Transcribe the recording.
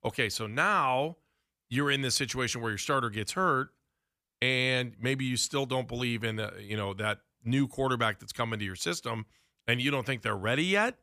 Okay, so now you're in this situation where your starter gets hurt, and maybe you still don't believe in the, you know that new quarterback that's come into your system, and you don't think they're ready yet.